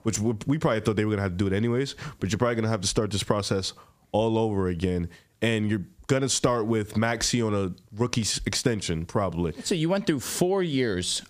which we probably thought they were gonna have to do it anyways, but you're probably gonna have to start this process. All over again, and you're gonna start with Maxi on a rookie s- extension, probably. So you went through four years